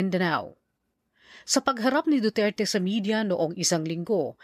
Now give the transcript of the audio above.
Sa pagharap ni Duterte sa media noong isang linggo,